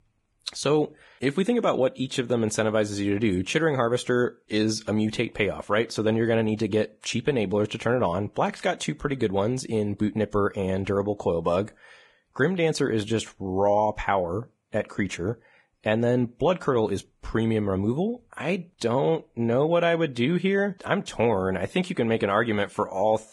So if we think about what each of them incentivizes you to do, chittering harvester is a mutate payoff, right? So then you're gonna need to get cheap enablers to turn it on. Black's got two pretty good ones in boot nipper and durable coil bug. Grim dancer is just raw power at creature. and then blood curdle is premium removal. I don't know what I would do here. I'm torn. I think you can make an argument for all